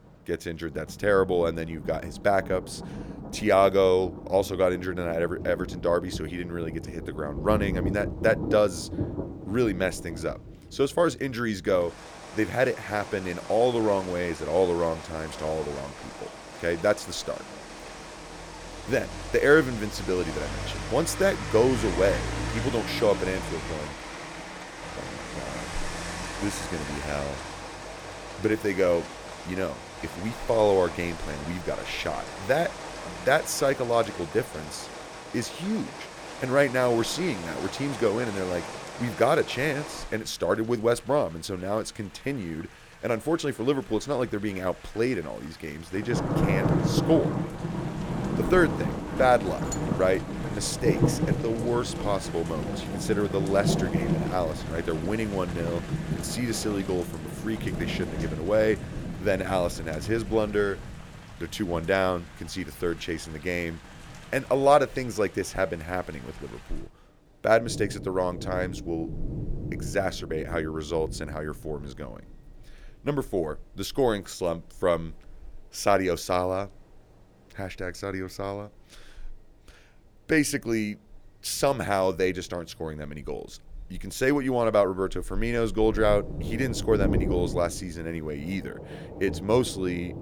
gets injured. That's terrible. And then you've got his backups. Thiago also got injured in that Ever- Everton derby, so he didn't really get to hit the ground running. I mean that that does really mess things up. So as far as injuries go they've had it happen in all the wrong ways at all the wrong times to all the wrong people okay that's the start then the air of invincibility that i mentioned once that goes away and people don't show up at anfield going oh my god this is going to be hell but if they go you know if we follow our game plan we've got a shot that that psychological difference is huge and right now we're seeing that where teams go in and they're like we've got a chance and it started with west brom and so now it's continued and unfortunately for liverpool it's not like they're being outplayed in all these games they just can't score the third thing bad luck right mistakes at the worst possible moments you consider the leicester game and allison right they're winning 1-0 concede a silly goal from a free kick they shouldn't have given away then allison has his blunder they're 2-1 down concede a third chase in the game and a lot of things like this have been happening with liverpool Bad mistakes at the wrong times will exacerbate how your results and how your form is going. Number four, the scoring slump from Sadio Sala. Hashtag Sadio Sala. Basically, somehow they just aren't scoring that many goals. You can say what you want about Roberto Firmino's goal drought. He didn't score that many goals last season anyway, either. It's mostly